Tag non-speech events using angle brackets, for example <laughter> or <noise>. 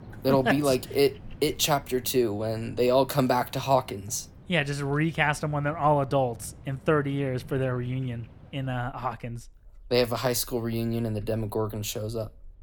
<laughs> It'll be like it it chapter 2 when they all come back to Hawkins. Yeah, just recast them when they're all adults in 30 years for their reunion in uh, Hawkins. They have a high school reunion and the Demogorgon shows up.